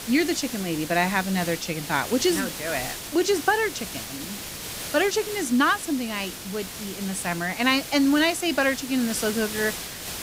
You're the chicken lady, but I have another chicken thought, which is no, do it. which is butter chicken butter chicken is not something i would eat in the summer and i and when i say butter chicken in the slow cooker